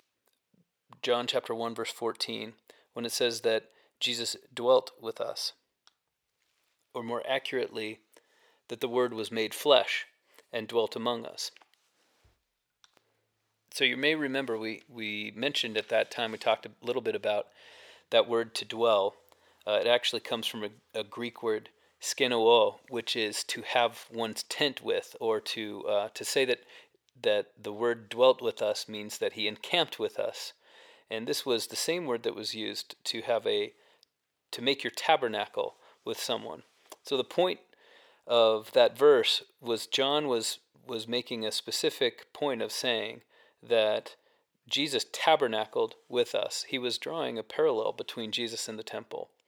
John chapter 1, verse 14, when it says that Jesus dwelt with us, or more accurately, that the Word was made flesh and dwelt among us. So you may remember we we mentioned at that time we talked a little bit about that word to dwell uh, it actually comes from a, a Greek word skenoo which is to have one's tent with or to uh, to say that that the word dwelt with us means that he encamped with us and this was the same word that was used to have a to make your tabernacle with someone so the point of that verse was John was was making a specific point of saying that Jesus tabernacled with us he was drawing a parallel between Jesus and the temple